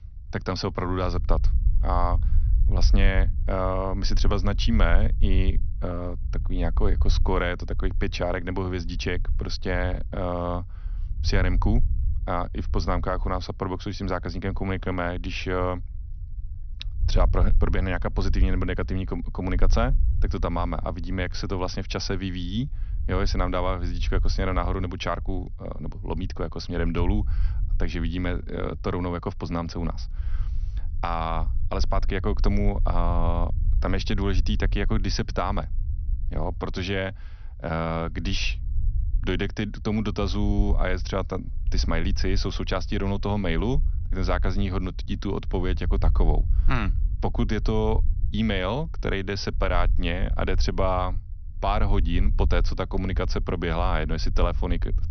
tak tam se opravdu dá zeptat. A vlastně uh, my si třeba značíme i uh, takový nějakou jako score, to takový pečárek nebo hvězdiček prostě uh, v CRMku a i v poznámkách u nás a s tím zákazníkem komunikujeme, když uh, třeba proběhne nějaká pozitivní nebo negativní komunikace, tak to tam máme a vidíme, jak se to vlastně v čase vyvíjí, jo, jestli nám dává hvězdičku jako směrem nahoru nebo čárku nebo lomítku jako směrem dolů, takže vidíme to rovnou jako v poznámce u nás. A, ale zpátky jako k tomu, a, tam je ještě důležitý taky, jako, když se ptáme, jo, protože a, když dojde k, ty, k tomu dotazu a je třeba ta, ty smajlíci, jsou součástí rovnou toho mailu, tak ten zákazník hodnotí tu odpověď jako takovou. Hmm. Pokud je to e-mail, který jde separátně a jde třeba pár hodin po té, co ta komunikace proběhla, a jedno jestli telefonická,